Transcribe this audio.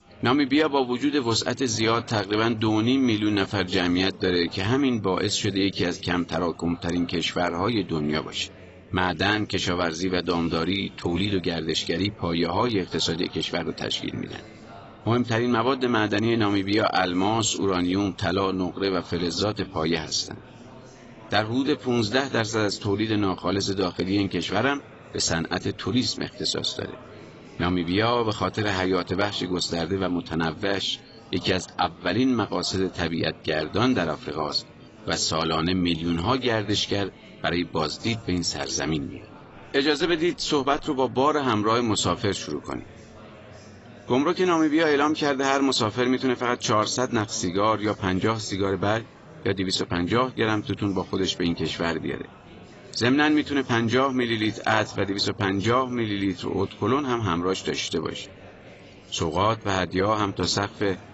نامیبیا با وجود وسعت زیاد تقریبا 2.5 میلیون نفر جمعیت داره که همین باعث شده یکی از کم تراکم ترین کشورهای دنیا باشه. معدن، کشاورزی و دامداری، تولید و گردشگری پایه های اقتصادی کشور را تشکیل میدن. مهمترین مواد معدنی نامیبیا الماس، اورانیوم، طلا، نقره و فلزات پایه هستند. در حدود 15 درصد از تولید ناخالص داخلی این کشورم به صنعت توریسم اختصاص داره. نامیبیا به خاطر حیات وحش گسترده و متنوعش یکی از اولین مقاصد طبیعت گردان در آفریقا است و سالانه میلیون ها گردشگر برای بازدید به این سرزمین میان. اجازه بدید صحبت رو با بار همراه مسافر شروع کنیم. گمرک نامیبیا اعلام کرده هر مسافر میتونه فقط 400 نخ سیگار یا 50 سیگار برگ یا 250 گرم توتون با خودش به این کشور بیاره. زمنان میتونه 50 میلی لیتر عط و 250 میلی لیتر اود کلون هم همراهش داشته باشه. سوغات و هدیه هم تا سقف